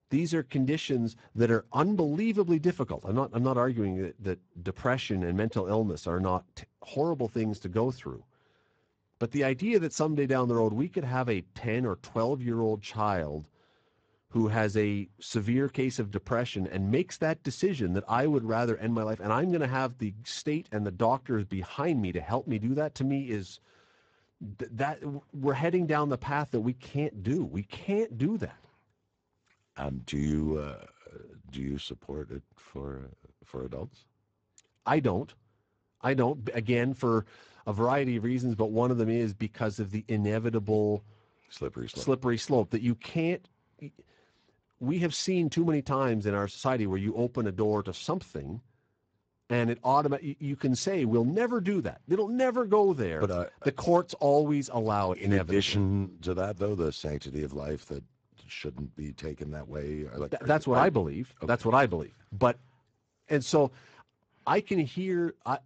these are conditions that are unbelievably difficult. I'm not. I'm not arguing that, that depression and mental illness are not t- horrible things to go through. But the idea that someday down the road we could have a 10 or 12 year old child who has a severe case of depression and makes that decision that I would rather end my life, and I'm going to have the state and the doctors behind me to help me do that, to me is th- that we're heading down the path that we can't do. We can't do that. Um, do you uh, do you support it for uh, for adults? I don't. I don't. Again, for a variety of reasons, but one of them is because of the inevitable slippery slope. slippery slope that you can't. We have seen too many times in our society where you open a door to something, and it automatically, You can say we'll never do that. It'll never go there. But uh, the courts always allow. It in inevitably. addition to that, though, the sanctity of life that shouldn't be taken that way or like, that's you, what i believe okay. that's what i believe but and so i can hear I,